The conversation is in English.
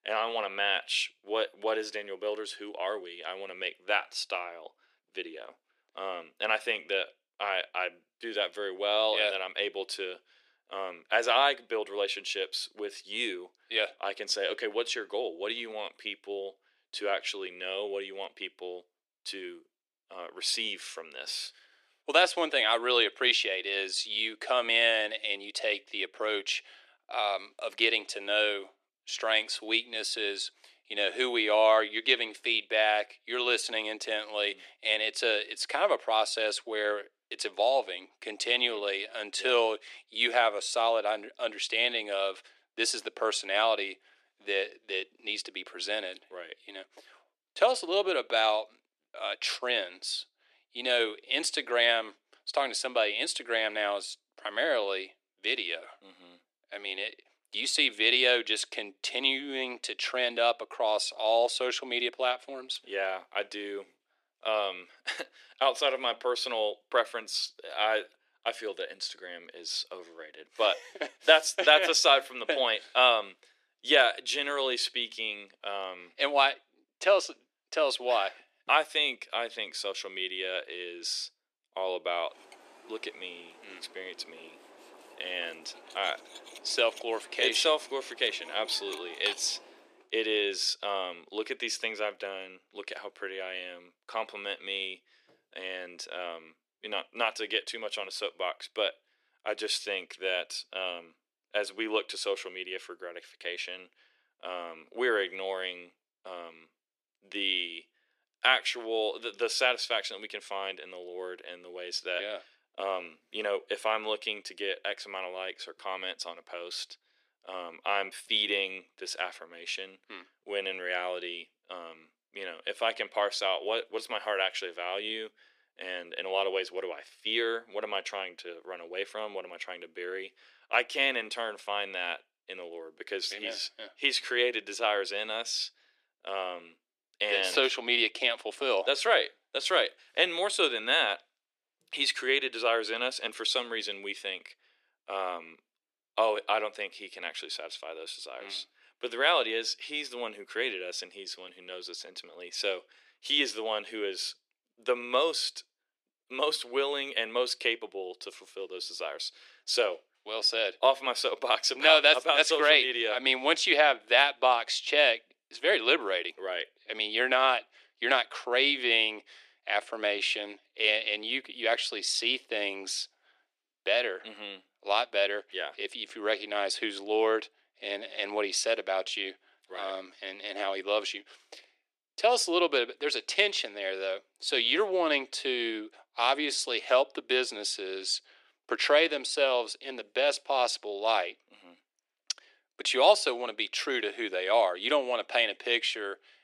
and i want to match what, what is daniel builders who are we i want to make that style video um, and i think that i, I do that very well yeah. and that i'm able to um, as i build relationships with you yeah i can say okay what's your goal what do you want people to actually know what do you want people to uh, receive from this well that's one thing i really appreciate is you come in and you take the approach um, of getting to know Strengths, weaknesses, you know who we are. You're giving feedback. You're listening intently, mm-hmm. and it's a it's kind of a process where it's evolving continually until yeah. you have a solid un- understanding of this is the personality that that needs to be presented. Right. You know, tell us a little bit about uh, trends. You know, Instagram. I was talking to somebody. Instagram now is primarily video. Mm-hmm. I mean it. Do You see video just continuing to trend up across all social media platforms. Yeah, I do. Um, outside of my personal preference, I I feel that Instagram is overrated, but that's that's aside from the point. Um, yeah, generally speaking. Um, and why? Tell us. Tell us why. I think I think social media is all about look at me, mm. experience me, and I self glorification. Self glorification, absolutely. It's it is um look at these things I've done. Look at how pretty I am. Compliment me and um you know not to get too much on a soapbox, but I just think that um as we look to social media for gratification, um we're ignoring um the actual the, the satisfaction that we can find in the Lord and the ways that yeah. Um, you know, if I'm looking to get X amount of likes or comments on a post, um, I'm feeding this affirmation. Hmm. When in reality, um, you know, if I can parse out what what's my heart actually value, and in a lot of ways, what do I fear? What am I trying to run away from? What am I trying to bury? I can, in turn, find that in the Lord because Amen. He's yeah. He's created desires in us, um, and that social media can't fulfill. That's right. That's right. And more so than that. He's created desires in us, and for some reason we think, um, "Oh, I don't think he can actually satisfy those desires." Mm. But the reality is, he's the one who created us, and he's the one who knows us intimately. So he is the one who is the most, most willing and most capable to fulfill those desires. So, well said. Off my soapbox. About, no, that's about that's social great. Media. I mean, once you have that box checked, it's very liberating, right? I mean, you're not you're not craving. Affirmation, and, and you you actually see things better, mm-hmm. a lot better, yeah. If, if you recognize who's Lord and and what He said about you, right. um, and and how He loves you. Tell us a little bit. About, there's a tension there, though. So you're wanting to obviously help the businesses portray themselves in the best possible light, mm-hmm. but you also want to be true to who they are. You don't want to paint a picture.